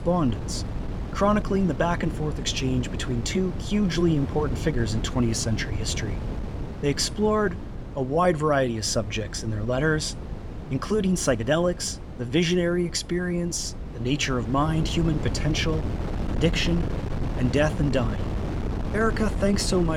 chronicling the back-and-forth exchange between two hugely important figures in 20th-century history. they explored a wide variety of subjects in their letters, including psychedelics, the visionary experience, the nature of mind, human potential, addiction, and death and dying erica thanks so